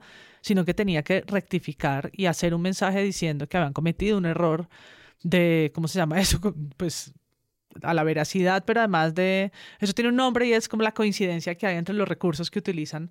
sino que tenía que rectificar y hacer un mensaje diciendo que habían cometido un error de, ¿cómo se llama eso? Pues a la veracidad, pero además de... Eso tiene un nombre y es como la coincidencia que hay entre los recursos que utilizan